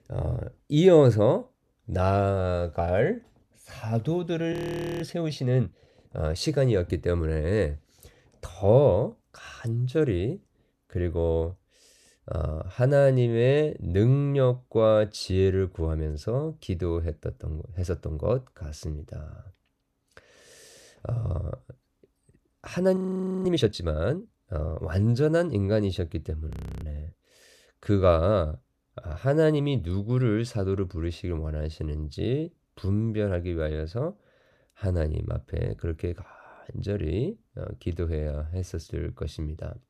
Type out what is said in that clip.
어, 이어서 나갈 사도들을 세우시는 어, 시간이었기 때문에 더 간절히. 그리고 하나님의 능력과 지혜를 구하면서 기도했던 했었던 것 같습니다. 하나님 이셨지만 완전한 인간이셨기 때문에 그가 하나님이 누구를 사도를 부르시길 원하시는지 분별하기 위해서 하나님 앞에 그렇게 간절히 기도해야 했었을 것입니다.